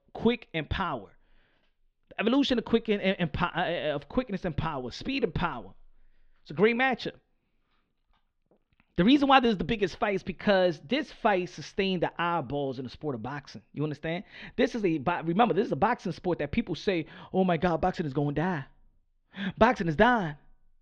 quick and power, the evolution of quick and, and po- of quickness and power, speed and power. It's a great matchup. The reason why this is the biggest fight is because this fight sustained the eyeballs in the sport of boxing. You understand? This is a remember. This is a boxing sport that people say, "Oh my God, boxing is going to die. Boxing is dying.